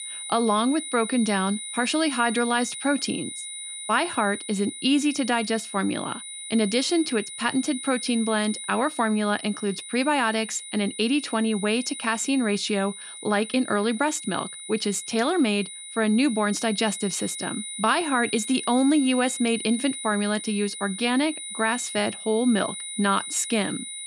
along with broken-down, partially hydrolyzed proteins. BiHeart is an easy-to-digest formula. In addition to its patented protein blend, our formula includes prebiotics and an 80-20 whey-to-casein ratio like in early breast milk, which is tailor-made for a newborn's digestive system. BiHeart is the only U.S.-made infant formula to use organic, grass-fed whole milk, not skim.